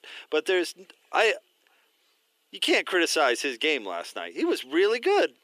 But there's I you can't criticize his game last night. He was really good.